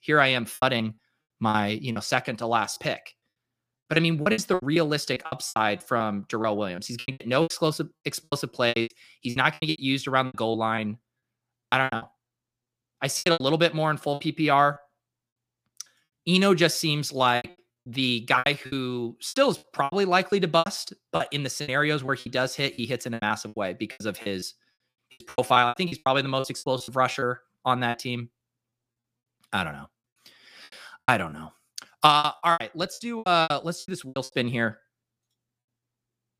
Here I am fudding my, you know, second to last pick. But I mean, what is the realistic upside from Darrell Williams? He's going to get no explosive explosive plays. He's not going to get used around the goal line. I don't know. I see it a little bit more in full PPR. Eno just seems like the guy who still is probably likely to bust, but in the scenarios where he does hit, he hits in a massive way because of his his profile. I think he's probably the most explosive rusher on that team i don't know i don't know uh, all right let's do uh, let's do this wheel spin here